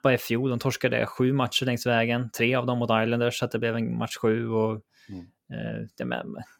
i fjol de torskade sju matcher längs vägen. Tre av dem mot Islanders så det blev en match sju. Och, mm.